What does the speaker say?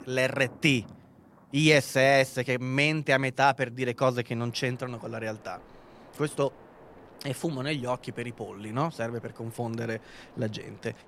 l'RT ISS che mente a metà per dire cose che non centrano con la realtà. Questo e fumo negli occhi per i polli, no? Serve per confondere la gente.